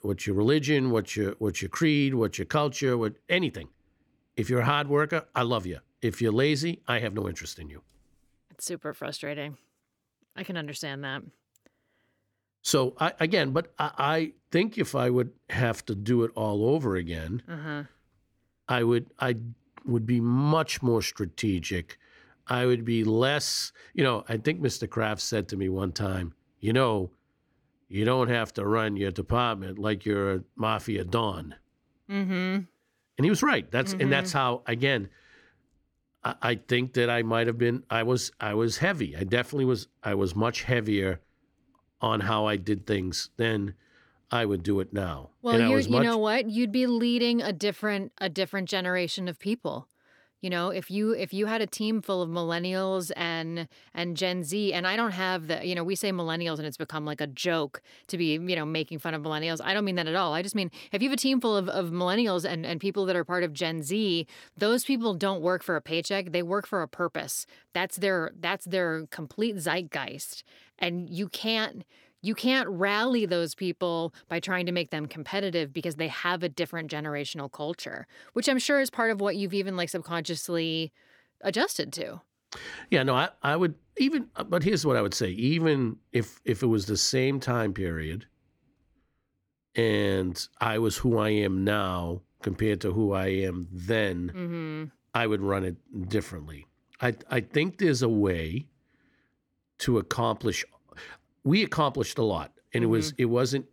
what's your religion, what your what's your creed, what's your culture, what anything. If you're a hard worker, I love you. If you're lazy, I have no interest in you. It's super frustrating. I can understand that. So I, again, but I, I think if I would have to do it all over again, uh-huh. I would I would be much more strategic. I would be less. You know, I think Mr. Kraft said to me one time, you know, you don't have to run your department like you're a mafia don. Mm-hmm. And he was right. That's mm-hmm. and that's how again. I think that I might have been I was I was heavy I definitely was I was much heavier on how I did things than I would do it now Well you, much, you know what you'd be leading a different a different generation of people you know, if you if you had a team full of millennials and and Gen Z, and I don't have the you know, we say millennials and it's become like a joke to be, you know, making fun of millennials. I don't mean that at all. I just mean if you have a team full of, of millennials and, and people that are part of Gen Z, those people don't work for a paycheck. They work for a purpose. That's their that's their complete zeitgeist. And you can't you can't rally those people by trying to make them competitive because they have a different generational culture, which I'm sure is part of what you've even like subconsciously adjusted to. Yeah, no, I, I would even but here's what I would say. Even if if it was the same time period and I was who I am now compared to who I am then, mm-hmm. I would run it differently. I I think there's a way to accomplish we accomplished a lot and it was, mm-hmm. it wasn't,